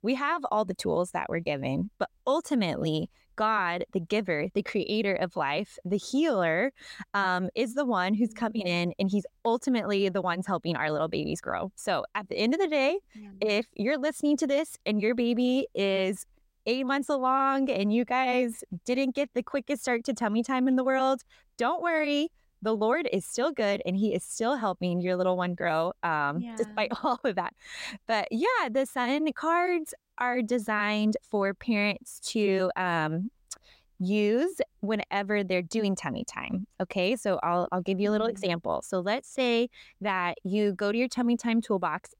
we have all the tools that we're given but ultimately god the giver the creator of life the healer um, is the one who's coming in and he's ultimately the ones helping our little babies grow so at the end of the day yeah. if you're listening to this and your baby is Eight months along and you guys didn't get the quickest start to tummy time in the world. Don't worry. The Lord is still good and he is still helping your little one grow. Um, yeah. despite all of that. But yeah, the sun cards are designed for parents to um use whenever they're doing tummy time. Okay, so I'll I'll give you a little example. So let's say that you go to your tummy time toolbox